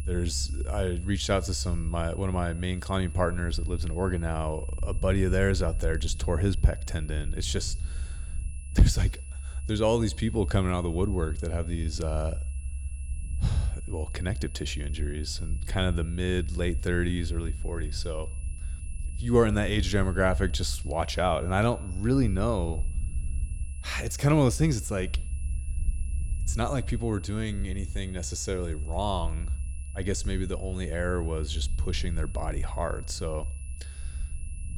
There's, I reached out to some, my, one of my main climbing partners that lives in Oregon now, a buddy of theirs out there just tore his pec tendon. It's just, there's like, there's all these people coming out of the woodwork that have these, uh, well, connective tissue injuries and in kind of the mid, late 30s, early 40s. So if you are in that age demographic, just watch out. And I don't really know. It's kind of one of those things. It's like, it's not like people were doing anything necessarily wrong. I guess maybe the only error was just pushing their body hard. So